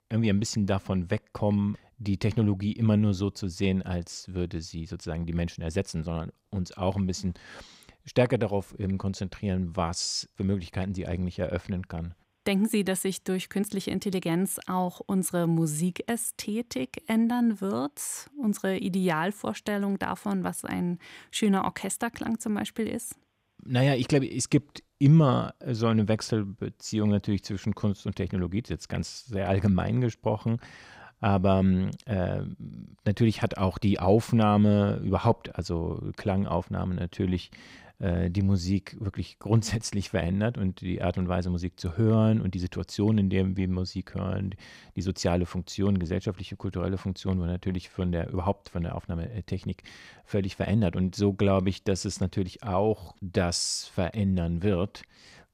irgendwie ein bisschen davon wegkommen, die Technologie immer nur so zu sehen, als würde sie sozusagen die Menschen ersetzen, sondern uns auch ein bisschen stärker darauf konzentrieren, was für Möglichkeiten sie eigentlich eröffnen kann. Denken Sie, dass sich durch künstliche Intelligenz auch unsere Musikästhetik ändern wird? Unsere Idealvorstellung davon, was ein schöner Orchesterklang zum Beispiel ist? Naja, ich glaube, es gibt immer so eine Wechselbeziehung natürlich zwischen Kunst und Technologie. Das ist jetzt ganz sehr allgemein gesprochen. Aber äh, natürlich hat auch die Aufnahme überhaupt, also Klangaufnahmen natürlich, die Musik wirklich grundsätzlich verändert und die Art und Weise Musik zu hören und die Situation in der wir Musik hören die, die soziale Funktion gesellschaftliche kulturelle Funktion war natürlich von der überhaupt von der Aufnahmetechnik völlig verändert und so glaube ich dass es natürlich auch das verändern wird